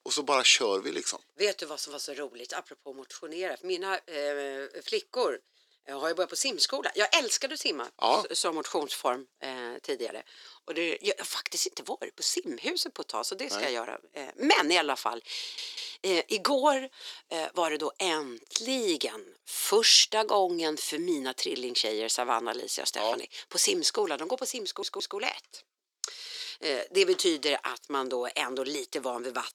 och så bara kör vi liksom. Vet du vad som var så roligt, apropå motionera, för mina eh, flickor jag har ju börjat på simskola. Jag älskade att simma ja. som motionsform eh, tidigare. Och det, jag har faktiskt inte varit på simhuset på ett tag, så det ska Nej. jag göra. Men i alla fall, igår var det då äntligen första gången för mina trillingtjejer Savanna, Lisa och Stefanie, ja. på simskola. De går på simskola 1. Det betyder att man då ändå är lite van vid